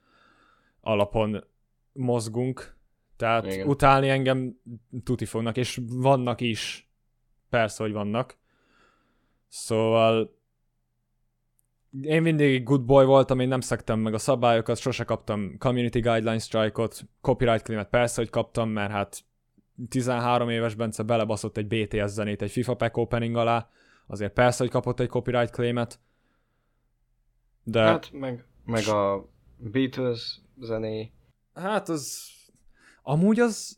alapon mozgunk. Tehát Igen. utálni engem tuti fognak, és vannak is. Persze, hogy vannak. Szóval én mindig good boy voltam, én nem szektem meg a szabályokat, sose kaptam community guideline strike-ot, copyright claim-et persze, hogy kaptam, mert hát 13 éves Bence belebaszott egy BTS zenét egy FIFA pack opening alá, azért persze, hogy kapott egy copyright klémet. De... Hát meg, meg a Beatles zené. Hát az... Amúgy az...